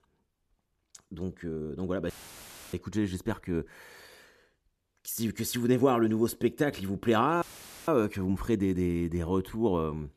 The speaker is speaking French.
Donc, euh, donc voilà, bah, écoutez, j'espère que, que si vous venez voir le nouveau spectacle, il vous plaira euh, que vous me ferez des, des, des retours